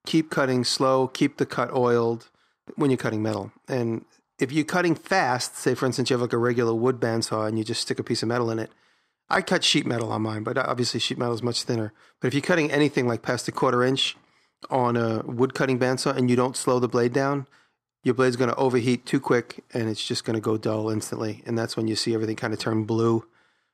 keep cutting slow keep the cut oiled when you're cutting metal and if you're cutting fast say for instance you have like a regular wood bandsaw and you just stick a piece of metal in it i cut sheet metal on mine but obviously sheet metal is much thinner but if you're cutting anything like past a quarter inch on a wood cutting bandsaw and you don't slow the blade down your blade's going to overheat too quick and it's just going to go dull instantly and that's when you see everything kind of turn blue